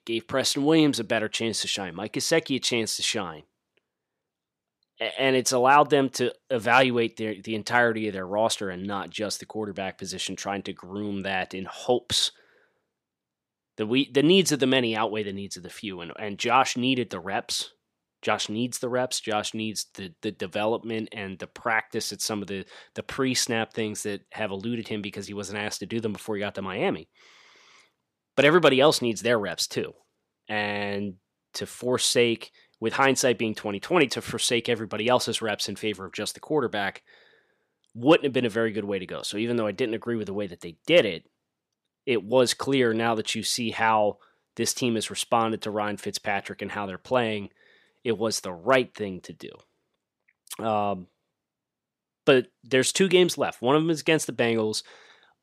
gave Preston Williams a better chance to shine, Mike Kisecki a chance to shine. And it's allowed them to evaluate their, the entirety of their roster and not just the quarterback position, trying to groom that in hopes. The we the needs of the many outweigh the needs of the few and and josh needed the reps josh needs the reps josh needs the the development and the practice at some of the the pre-snap things that have eluded him because he wasn't asked to do them before he got to miami but everybody else needs their reps too and to forsake with hindsight being 2020 to forsake everybody else's reps in favor of just the quarterback wouldn't have been a very good way to go so even though i didn't agree with the way that they did it it was clear now that you see how this team has responded to Ryan Fitzpatrick and how they're playing. It was the right thing to do. Um, but there's two games left. One of them is against the Bengals.